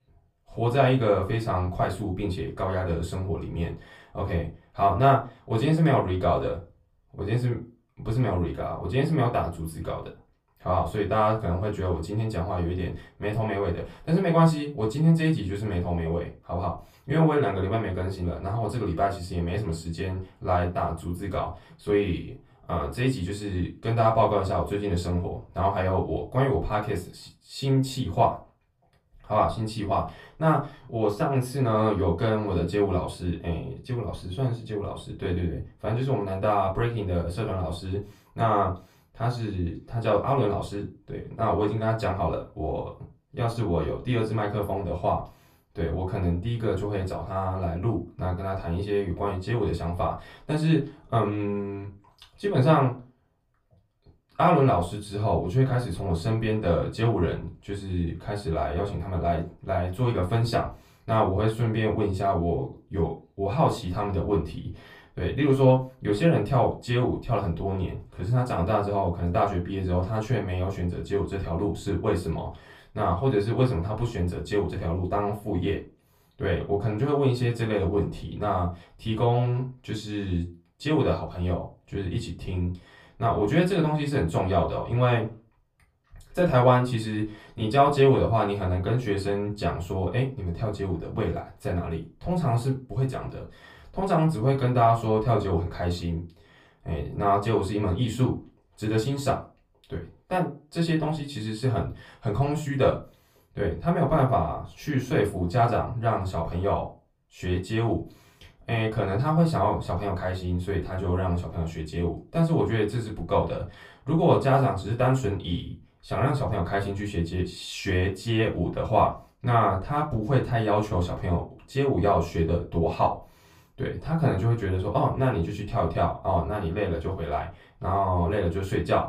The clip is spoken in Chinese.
活在一个非常快速并且高压的生活里面。OK，好，那我今天是没有 regal 的，我今天是不是没有 regal？我今天是没有打逐字稿的。好,好，所以大家可能会觉得我今天讲话有一点没头没尾的，但是没关系，我今天这一集就是没头没尾，好不好？因为我两个礼拜没更新了，然后我这个礼拜其实也没什么时间来打逐字稿，所以呃，这一集就是跟大家报告一下我最近的生活，然后还有我关于我 p o c a s t 新新气划，好不好？新气划，那我上一次呢有跟我的街舞老师，哎、欸，街舞老师算是街舞老师，对对对，反正就是我们南大 breaking 的社团老师，那。他是他叫阿伦老师，对，那我已经跟他讲好了，我要是我有第二支麦克风的话，对我可能第一个就会找他来录，那跟他谈一些有关于街舞的想法。但是，嗯，基本上阿伦老师之后，我就会开始从我身边的街舞人，就是开始来邀请他们来来做一个分享。那我会顺便问一下，我有。我好奇他们的问题，对，例如说，有些人跳街舞跳了很多年，可是他长大之后，可能大学毕业之后，他却没有选择街舞这条路，是为什么？那或者是为什么他不选择街舞这条路当副业？对我可能就会问一些这类的问题。那提供就是街舞的好朋友，就是一起听。那我觉得这个东西是很重要的、喔，因为。在台湾，其实你教街舞的话，你很难跟学生讲说，哎、欸，你们跳街舞的未来在哪里？通常是不会讲的，通常只会跟大家说跳街舞很开心，哎、欸，那街舞是一门艺术，值得欣赏，对。但这些东西其实是很很空虚的，对他没有办法去说服家长让小朋友学街舞，哎、欸，可能他会想要小朋友开心，所以他就让小朋友学街舞。但是我觉得这是不够的，如果家长只是单纯以想让小朋友开心去学街学街舞的话，那他不会太要求小朋友街舞要学的多好，对他可能就会觉得说，哦，那你就去跳一跳，哦，那你累了就回来，然后累了就睡觉